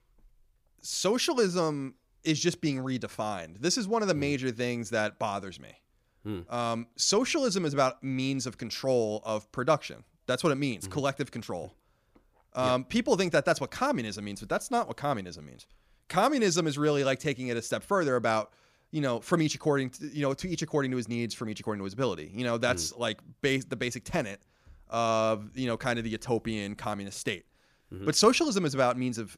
socialism is just being redefined this is one of the mm. major things that bothers me mm. um, socialism is about means of control of production that's what it means mm. collective control um, yeah. people think that that's what communism means but that's not what communism means communism is really like taking it a step further about you know from each according to you know to each according to his needs from each according to his ability you know that's mm. like base, the basic tenet of you know kind of the utopian communist state but socialism is about means of,